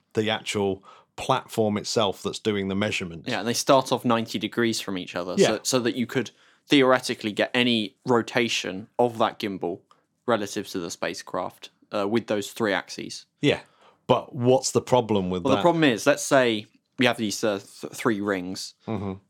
the actual platform itself that's doing the measurement. Yeah, and they start off ninety degrees from each other, yeah. so, so that you could theoretically get any rotation of that gimbal relative to the spacecraft uh, with those three axes. Yeah, but what's the problem with? Well, that? the problem is, let's say. We have these uh, th- three rings,